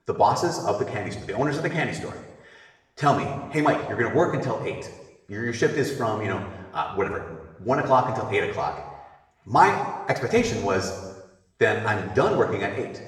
the bosses of the candy store the owners of the candy store tell me hey mike you're gonna work until eight your, your shift is from you know uh, whatever one o'clock until eight o'clock my expectation was then i'm done working at eight